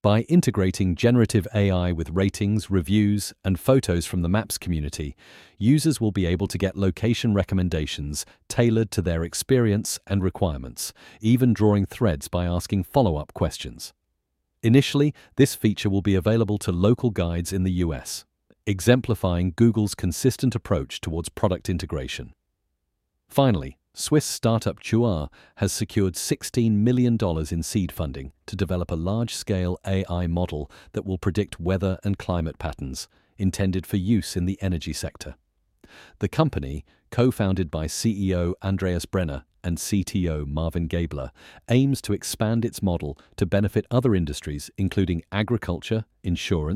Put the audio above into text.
By integrating generative AI with ratings, reviews, and photos from the MAPS community, users will be able to get location recommendations tailored to their experience and requirements, even drawing threads by asking follow up questions. Initially, this feature will be available to local guides in the US, exemplifying Google's consistent approach towards product integration. Finally, Swiss startup Chua has secured $16 million in seed funding to develop a large scale AI model that will predict weather and climate patterns intended for use in the energy sector. The company, co founded by CEO Andreas Brenner and CTO Marvin Gabler, aims to expand its model to benefit other industries including agriculture,